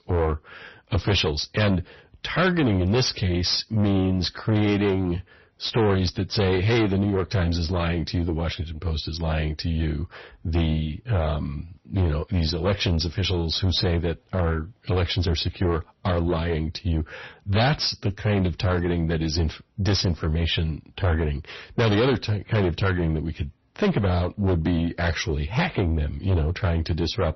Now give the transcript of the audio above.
or officials. And targeting in this case means creating stories that say, hey, the New York Times is lying to you. The Washington Post is lying to you. The. Um, you know these elections officials who say that our elections are secure are lying to you that's the kind of targeting that is in disinformation targeting now the other t- kind of targeting that we could think about would be actually hacking them you know trying to